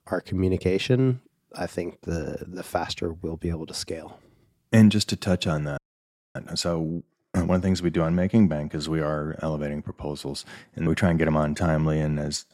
our communication, I think the the faster we'll be able to scale. And just to touch on that so, one of the things we do on Making Bank is we are elevating proposals and we try and get them on timely. And as